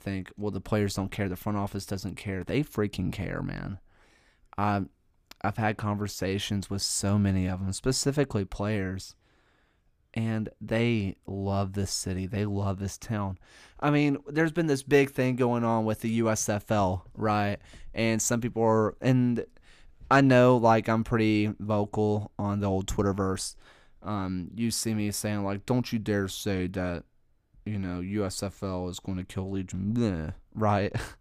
think well the players don't care the front office doesn't care they freaking care man I, i've had conversations with so many of them specifically players and they love this city they love this town i mean there's been this big thing going on with the usfl right and some people are and I know, like, I'm pretty vocal on the old Twitterverse. Um, you see me saying, like, don't you dare say that, you know, USFL is going to kill Legion. Blah, right.